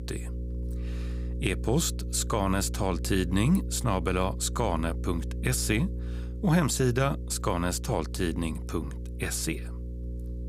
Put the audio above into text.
E-post skanes.taltidning och hemsida skanes.taltidning.se.